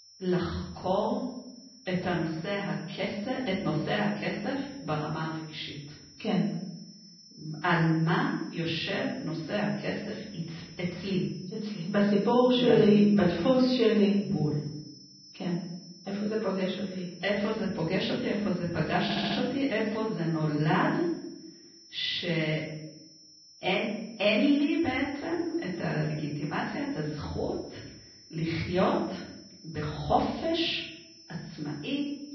לחקור. את, הנושא הכסף, את נושא הכסף ברמה הרגשית. כן. על מה יושב נושא הכסף אצ, אצלי? אצלי. בסיפור שלי, בסיפור בדפוס שלי. בול. כן. איפה זה פוגש אותי? איפה זה פוגש אותי, איפה זה פגש אותי, איפה זה נולד, שאין אין לי בעצם את הלגיטימציה, את הזכות, לחיות בחופש, עצמאי,